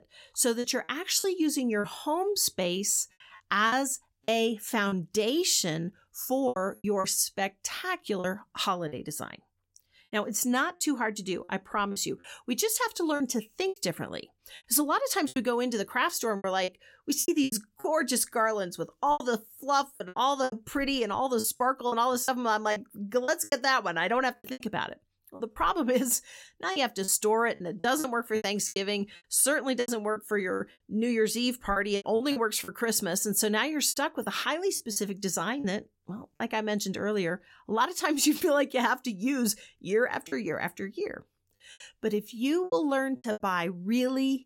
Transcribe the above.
so that you're actually using your home space as a foundation for your spectacular holiday design now it's not too hard to do i promise you we just have to learn to think differently because a lot of times we go into the craft store and we're like we see these gorgeous garlands with all the fluff and all the pretty and all the sparkle and all the stuff and i'm like let's get that one i don't have to think about it well the problem is now you have to store it and it doesn't work for thanksgiving certainly doesn't work for your new year's eve party it only works for christmas and so now you're stuck with a highly specific design that well, like I mentioned earlier, a lot of times you feel like you have to use year after year after year. But if you will learn to buy really